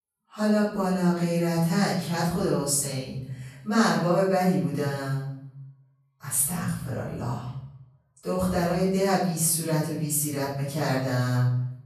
حالا بالا غیرتن کت خدا حسین مرباب بدی بودم از تغفرالله دخترای ده بی صورت و بی سیرت میکردم